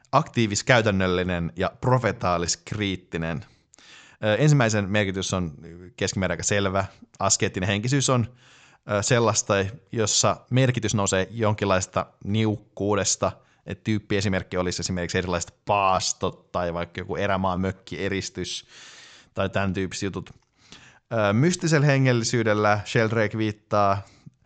aktiiviskäytännöllinen ja profetaaliskriittinen. Ensimmäisen merkitys on keskimäärin aika selvä, askeettinen henkisyys on sellaista, jossa merkitys nousee jonkinlaista niukkuudesta, että tyyppiesimerkki olisi esimerkiksi erilaiset paastot tai vaikka joku erämaa mökki eristys tai tämän tyyppiset jutut. Mystisellä hengellisyydellä Sheldrake viittaa